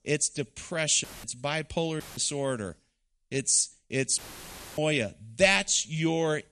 It's depression, it's bipolar disorder. It's it's paranoia. That's your